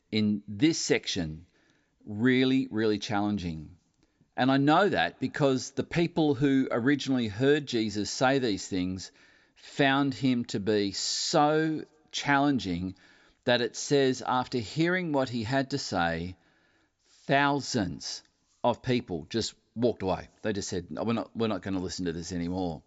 in this section really really challenging. And I know that because the people who originally heard Jesus say these things found him to be so challenging that it says after hearing what he had to say thousands of people just walked away. They just said no, we're not we're not going to listen to this anymore.